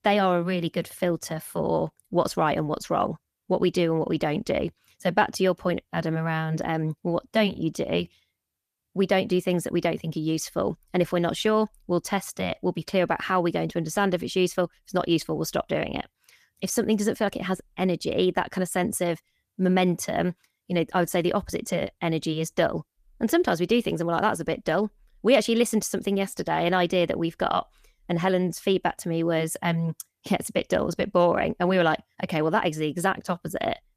they are a really good filter for what's right and what's wrong, what we do and what we don't do. So, back to your point, Adam, around um, what don't you do? We don't do things that we don't think are useful. And if we're not sure, we'll test it. We'll be clear about how we're going to understand if it's useful. If it's not useful, we'll stop doing it. If something doesn't feel like it has energy, that kind of sense of momentum, you know, I would say the opposite to energy is dull. And sometimes we do things and we're like, that's a bit dull. We actually listened to something yesterday, an idea that we've got. And Helen's feedback to me was, um, Gets yeah, a bit dull, it's a bit boring. And we were like, okay, well, that is the exact opposite